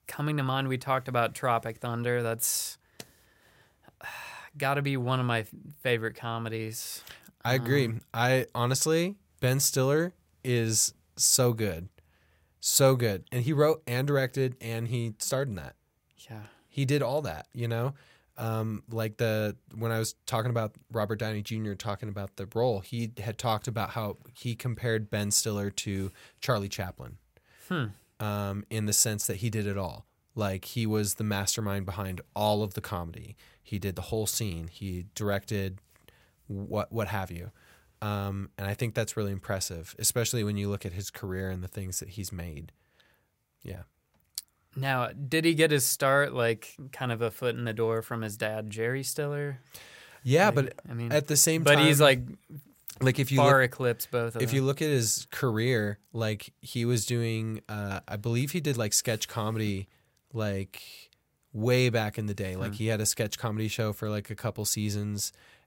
coming to mind? We talked about Tropic Thunder. That's got to be one of my favorite comedies. I agree. Um, I honestly, Ben Stiller. Is so good, so good, and he wrote and directed and he starred in that. Yeah, he did all that, you know. Um, like the when I was talking about Robert Downey Jr., talking about the role, he had talked about how he compared Ben Stiller to Charlie Chaplin, hmm. um, in the sense that he did it all like he was the mastermind behind all of the comedy, he did the whole scene, he directed what, what have you. Um, and I think that's really impressive, especially when you look at his career and the things that he's made. Yeah. Now, did he get his start like kind of a foot in the door from his dad Jerry Stiller? Yeah, like, but I mean, at the same but time, but he's like, like if you are eclipsed, both. Of if them. you look at his career, like he was doing, uh, I believe he did like sketch comedy, like way back in the day. Hmm. Like he had a sketch comedy show for like a couple seasons,